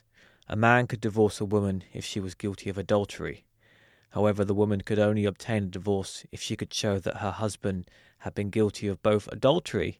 A man could divorce a woman if she was guilty of adultery however the woman could only obtain a divorce if she could show that her husband had been guilty of both adultery